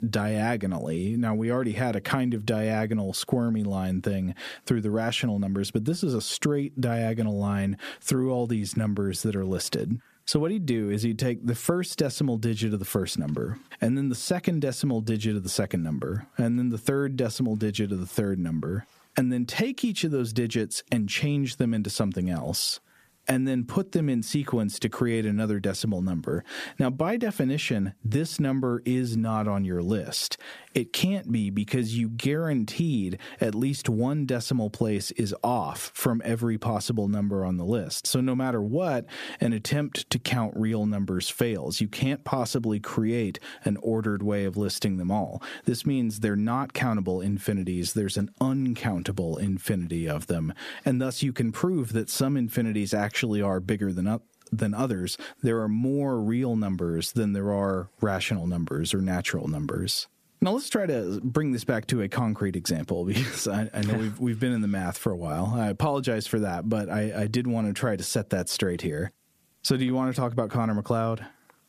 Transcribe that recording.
diagonally. Now, we already had a kind of diagonal squirmy line thing through the rational numbers, but this is a straight diagonal line through all these numbers that are listed. So, what he'd do is he'd take the first decimal digit of the first number, and then the second decimal digit of the second number, and then the third decimal digit of the third number, and then take each of those digits and change them into something else, and then put them in sequence to create another decimal number. Now, by definition, this number is not on your list. It can't be because you guaranteed at least one decimal place is off from every possible number on the list. So no matter what an attempt to count real numbers fails. You can't possibly create an ordered way of listing them all. This means they're not countable infinities. There's an uncountable infinity of them. And thus you can prove that some infinities actually are bigger than up, than others. There are more real numbers than there are rational numbers or natural numbers. Now let's try to bring this back to a concrete example because I, I know we've, we've been in the math for a while. I apologize for that, but I, I did want to try to set that straight here. So, do you want to talk about Connor McLeod?